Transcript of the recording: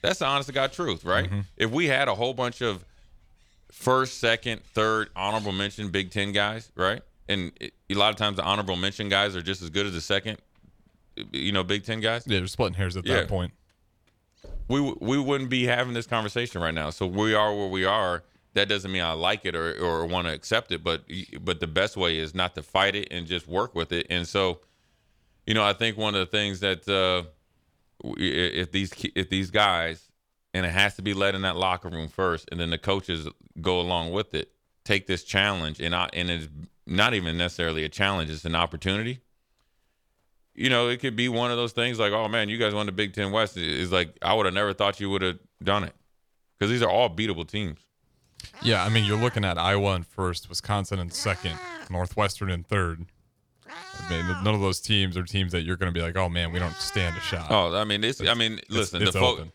That's the honest to god truth, right? Mm-hmm. If we had a whole bunch of first, second, third, honorable mention Big Ten guys, right? And a lot of times the honorable mention guys are just as good as the second, you know, Big Ten guys. Yeah, they're splitting hairs at that yeah. point. We we wouldn't be having this conversation right now. So we are where we are. That doesn't mean I like it or, or want to accept it. But but the best way is not to fight it and just work with it. And so. You know, I think one of the things that uh, if these if these guys and it has to be led in that locker room first, and then the coaches go along with it, take this challenge and I, and it's not even necessarily a challenge; it's an opportunity. You know, it could be one of those things like, "Oh man, you guys won the Big Ten West." Is like I would have never thought you would have done it because these are all beatable teams. Yeah, I mean, you're looking at Iowa in first, Wisconsin in second, Northwestern in third i mean none of those teams are teams that you're going to be like oh man we don't stand a shot oh i mean this i mean listen it's, it's the fo- open.